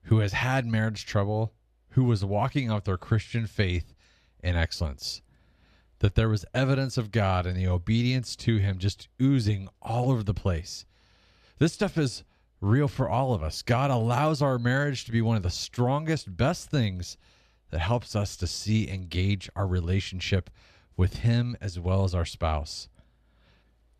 who has had marriage trouble who was walking out their Christian faith in excellence. That there was evidence of God and the obedience to Him just oozing all over the place. This stuff is real for all of us. God allows our marriage to be one of the strongest, best things that helps us to see and engage our relationship with Him as well as our spouse.